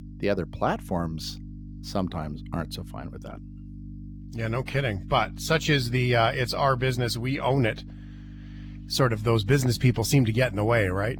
The other platforms sometimes aren't so fine with that. Yeah, no kidding. But such is the, uh, it's our business, we own it. Sort of those business people seem to get in the way,